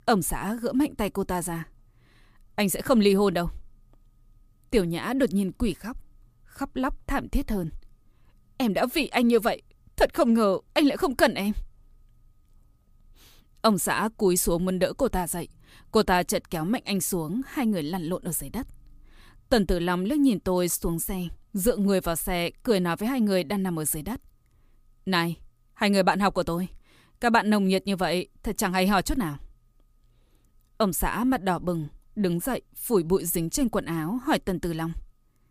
ông xã gỡ mạnh tay cô ta ra anh sẽ không ly hôn đâu tiểu nhã đột nhiên quỷ khóc khóc lóc thảm thiết hơn em đã vị anh như vậy thật không ngờ anh lại không cần em ông xã cúi xuống muốn đỡ cô ta dậy cô ta chợt kéo mạnh anh xuống hai người lăn lộn ở dưới đất Tần Tử Long lướt nhìn tôi xuống xe, dựa người vào xe, cười nói với hai người đang nằm ở dưới đất. Này, hai người bạn học của tôi, các bạn nồng nhiệt như vậy thật chẳng hay ho chút nào. Ông xã mặt đỏ bừng, đứng dậy, phủi bụi dính trên quần áo, hỏi Tần Tử Long.